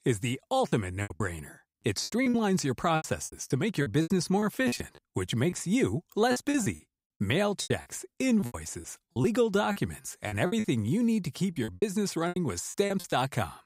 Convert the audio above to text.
is the ultimate no brainer. It streamlines your processes to make your business more efficient, which makes you less busy. Mail checks, invoices, legal documents, and everything you need to keep your business running with Stamps.com